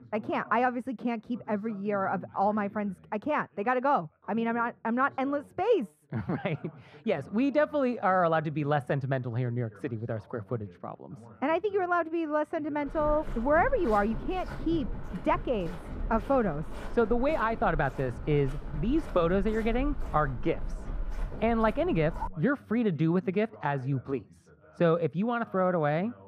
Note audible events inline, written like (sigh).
I can't. I obviously can't keep every year of all my friends. I can't. They got to go. I mean, I'm not I'm not endless space. (laughs) right. Yes, we definitely are allowed to be less sentimental here in New York City with our square footage problems. And I think you're allowed to be less sentimental wherever you are. You can't keep decades of photos. So the way I thought about this is these photos that you're getting are gifts. And like any gift, you're free to do with the gift as you please. So if you want to throw it away,